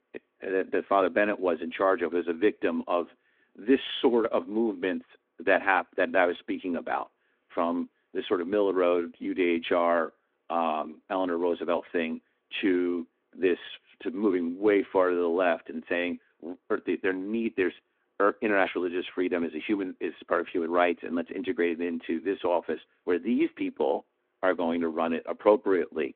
that that Father Bennett was in charge of is a victim of this sort of movements that hap- that I was speaking about from this sort of Miller Road, UDHR, um, Eleanor Roosevelt thing to this, to moving way far to the left and saying they're neat. There's, or international religious freedom is a human is part of human rights and let's integrate it into this office where these people are going to run it appropriately